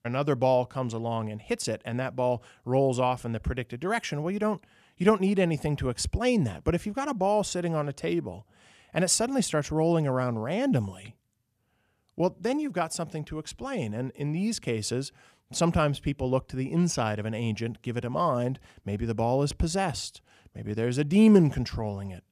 Another ball comes along and hits it, and that ball rolls off in the predicted direction. Well, you don't you don't need anything to explain that. But if you've got a ball sitting on a table, and it suddenly starts rolling around randomly, well, then you've got something to explain. And in these cases, sometimes people look to the inside of an agent, give it a mind. Maybe the ball is possessed. Maybe there's a demon controlling it,